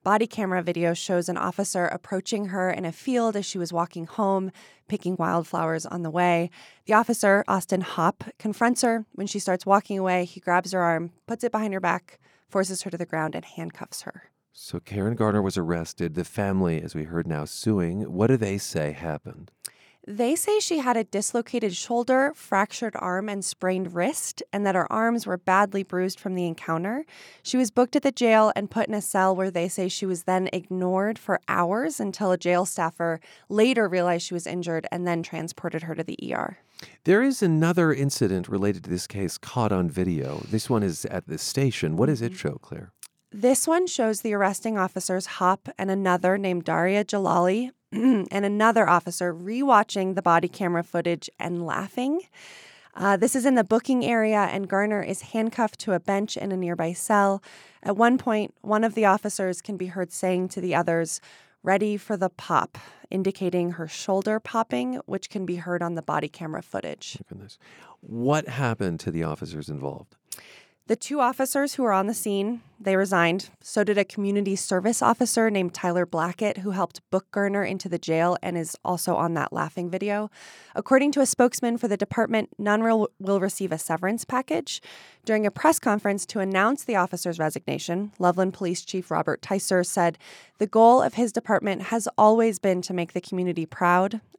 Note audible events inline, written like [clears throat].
body camera video shows an officer approaching her in a field as she was walking home picking wildflowers on the way the officer austin hopp confronts her when she starts walking away he grabs her arm puts it behind her back forces her to the ground and handcuffs her so, Karen Garner was arrested. The family, as we heard now, suing. What do they say happened? They say she had a dislocated shoulder, fractured arm, and sprained wrist, and that her arms were badly bruised from the encounter. She was booked at the jail and put in a cell where they say she was then ignored for hours until a jail staffer later realized she was injured and then transported her to the ER. There is another incident related to this case caught on video. This one is at the station. What does it show, Claire? This one shows the arresting officers Hop and another named Daria Jalali [clears throat] and another officer re watching the body camera footage and laughing. Uh, this is in the booking area, and Garner is handcuffed to a bench in a nearby cell. At one point, one of the officers can be heard saying to the others, Ready for the pop, indicating her shoulder popping, which can be heard on the body camera footage. Goodness. What happened to the officers involved? the two officers who were on the scene they resigned so did a community service officer named tyler blackett who helped book garner into the jail and is also on that laughing video according to a spokesman for the department none will receive a severance package during a press conference to announce the officer's resignation loveland police chief robert tyser said the goal of his department has always been to make the community proud